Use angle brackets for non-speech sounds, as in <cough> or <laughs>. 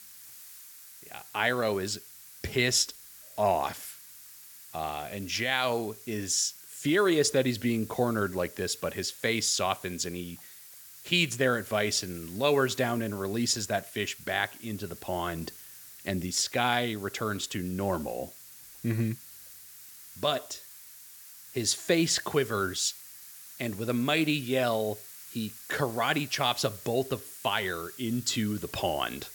<laughs> yeah, Iroh is pissed off. Uh, And Zhao is furious that he's being cornered like this, but his face softens and he heeds their advice and lowers down and releases that fish back into the pond. And the sky returns to normal. Mm-hmm. But his face quivers. And with a mighty yell, he karate chops a bolt of fire into the pond.